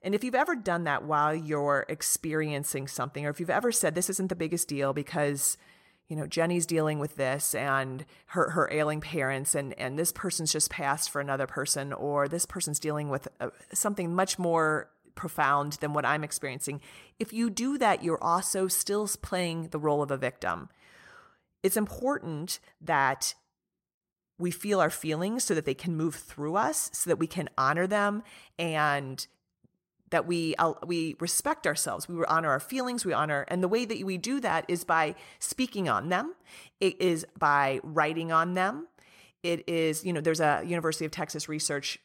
And if you've ever done that while you're experiencing something or if you've ever said this isn't the biggest deal because you know Jenny's dealing with this and her her ailing parents and and this person's just passed for another person or this person's dealing with something much more profound than what I'm experiencing if you do that you're also still playing the role of a victim. It's important that we feel our feelings so that they can move through us so that we can honor them and that we we respect ourselves, we honor our feelings, we honor, and the way that we do that is by speaking on them, it is by writing on them, it is you know there's a University of Texas research